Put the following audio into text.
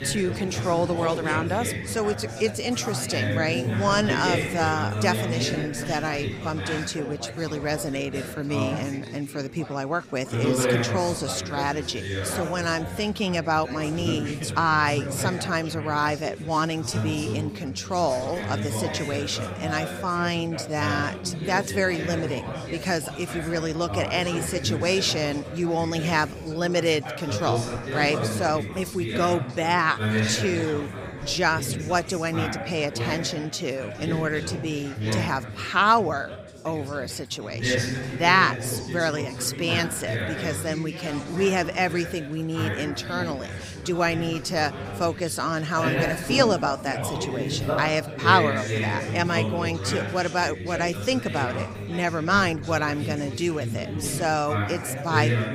to control the world around us. So it's it's interesting, right? One of the definitions that I bumped into which really resonated for me and and for the people I work with is control's a strategy. So when I'm thinking about my needs, I sometimes arrive at wanting to be in control of the situation, and I find that that's very limiting because if you really look at any situation, you only have limited control. Right. So if we go back to just what do I need to pay attention to in order to be to have power over a situation, that's really expansive because then we can we have everything we need internally. Do I need to focus on how I'm going to feel about that situation? I have power over that. Am I going to what about what I think about it? Never mind what I'm going to do with it. So it's by